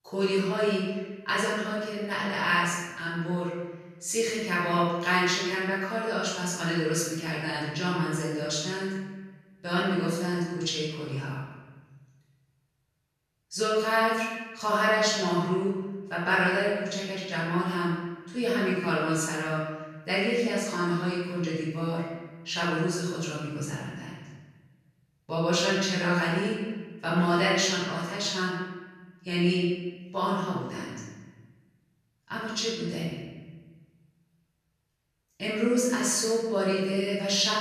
کلیهایی از آنها که نعل اسب، انبر، سیخ کباب، قند و کارد آشپزخانه درست میکردند جا منزل داشتند، به آن میگفتند کوچه کلی ها. زلقدر، خواهرش ماهرو و برادر کوچکش جمال هم توی همین کاروانسرا در یکی از خانه های کنج دیوار شب و روز خود را میگذراندند. باباشان چراغلی و مادرشان آتش هم یعنی با آنها بودند. اما چه بودنی؟ امروز از صبح باریده و شب